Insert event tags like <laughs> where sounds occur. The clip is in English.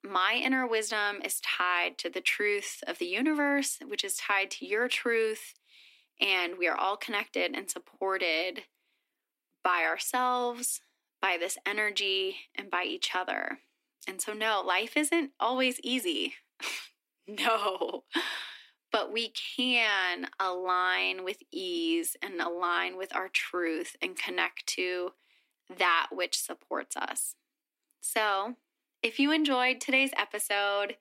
my inner wisdom is tied to the truth of the universe, which is tied to your truth. And we are all connected and supported by ourselves, by this energy, and by each other. And so, no, life isn't always easy. <laughs> no, but we can align with ease and align with our truth and connect to that which supports us. So, if you enjoyed today's episode